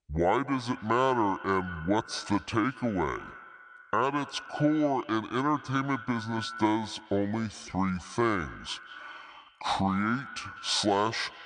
Why does it matter? And what's the takeaway? At its core, an entertainment business does only three things. Create slash